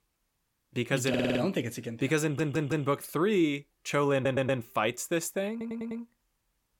i don't in, think it's against because in book 3 cholin fights this thing